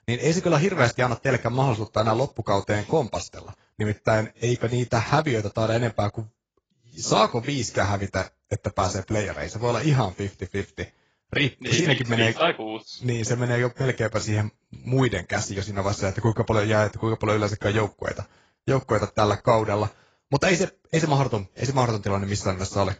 niin ei se kyllä hirveästi anna teillekään mahdollisuutta enää loppukauteen kompastella. Nimittäin eipä niitä häviöitä taida enempää kuin saako viiskään hävitä, että pääsee playereihin. Se voi olla ihan 50-50. Riip, niin, siinäkin viis, menee, viis tai kuusi. niin, se menee jo melkeinpä siihen muiden käsi jo siinä vaiheessa, että kuinka paljon jää, että kuinka paljon yleensäkään joukkoita. tällä kaudella. Mutta ei se, ei se mahdoton tilanne missään nimessä ole